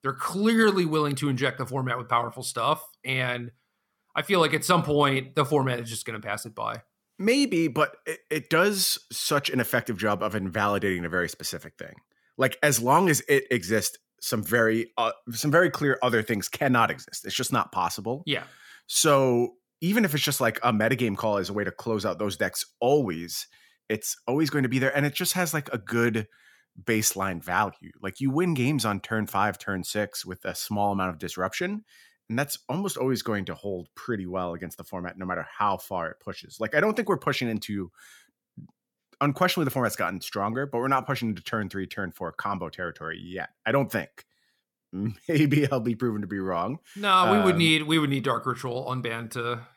they're clearly willing to inject the format with powerful stuff. And I feel like at some point, the format is just going to pass it by maybe but it, it does such an effective job of invalidating a very specific thing like as long as it exists some very uh, some very clear other things cannot exist it's just not possible yeah so even if it's just like a metagame call is a way to close out those decks always it's always going to be there and it just has like a good baseline value like you win games on turn five turn six with a small amount of disruption and that's almost always going to hold pretty well against the format, no matter how far it pushes. Like I don't think we're pushing into unquestionably the format's gotten stronger, but we're not pushing into turn three, turn four combo territory yet. I don't think. Maybe I'll be proven to be wrong. No, we um, would need we would need Dark Ritual unbanned to